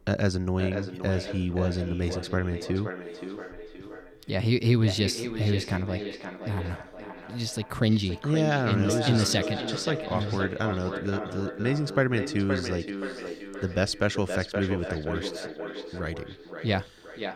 as annoying as he was in Amazing Spider-Man 2. Yeah, he he was just he was kind of like I don't know. Just like cringy. Yeah, I don't know. In the second, just like awkward. I don't know. The the Amazing Spider Man Two is like the best special effects movie with the worst writing. Yeah,